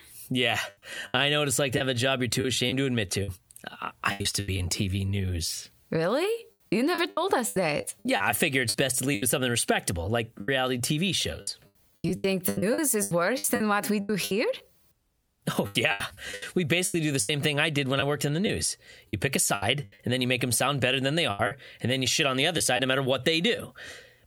Yeah, I know what it's like to have a job you're too ashamed to admit to. I used to be in TV news. Really? You never told us that. Yeah, I figure it's best to lead with something respectable, like reality TV shows. You think the news is worse than what we do here? Oh, yeah. We basically do the same thing I did when I worked in the news you pick a side, and then you make them sound better than they are, and then you shit on the other side no matter what they do.